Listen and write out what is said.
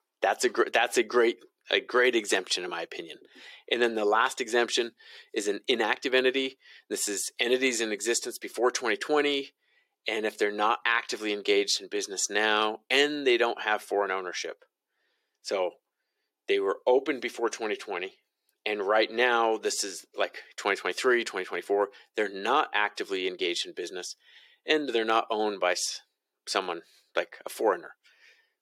that's a great that's a great a great exemption in my opinion and then the last exemption is an inactive entity this is entities in existence before 2020 and if they're not actively engaged in business now and they don't have foreign ownership. So they were open before 2020. And right now, this is like 2023, 2024, they're not actively engaged in business and they're not owned by someone like a foreigner,